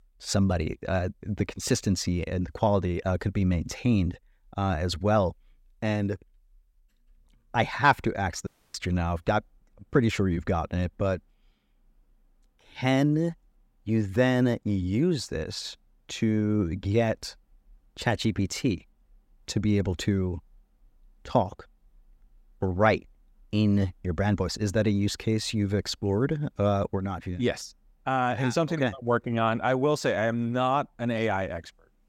somebody uh, the consistency and the quality uh, could be maintained uh, as well. And I have to ask this question now. I've got, I'm pretty sure you've gotten it, but can you then use this to get ChatGPT to be able to talk or write in your brand voice? Is that a use case you've explored uh, or not? Yes. Uh, and something okay. I'm working on, I will say, I am not an AI expert